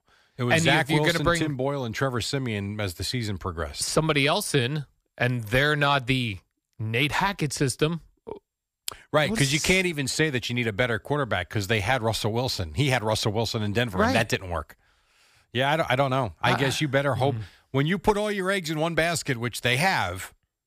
It was and Zach Wilson, you're bring Tim Boyle, and Trevor Simeon as the season progressed. Somebody else in and they're not the Nate Hackett system. Right, because you can't even say that you need a better quarterback because they had Russell Wilson. He had Russell Wilson in Denver, right. and that didn't work. Yeah, I don't, I don't know. I uh, guess you better hope mm. when you put all your eggs in one basket, which they have,